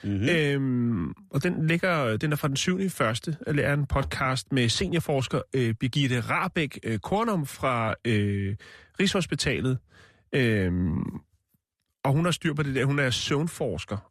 Mm-hmm. Æm, og den ligger, den er fra den syvende første, eller er en podcast med seniorforsker øh, Birgitte Rabeck Kornum fra øh, Rigshospitalet. Æm, og hun er styr på det der hun er søvnforsker